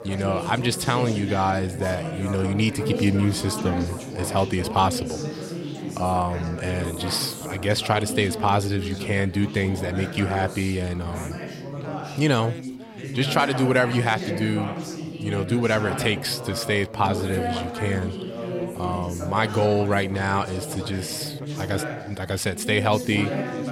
you know, I'm just telling you guys that you know you need to keep your immune system as healthy as possible, um, and just I guess try to stay as positive as you can. Do things that make you happy, and um, you know, just try to do whatever you have to do. You know, do whatever it takes to stay as positive as you can. Um, my goal right now is to just like I like I said, stay healthy.